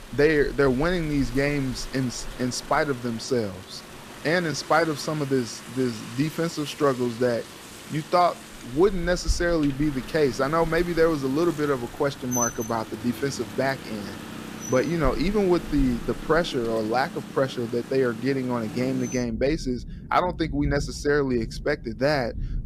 they're they're winning these games in in spite of themselves and in spite of some of this this defensive struggles that you thought wouldn't necessarily be the case i know maybe there was a little bit of a question mark about the defensive back end but you know even with the the pressure or lack of pressure that they are getting on a game-to-game basis i don't think we necessarily expected that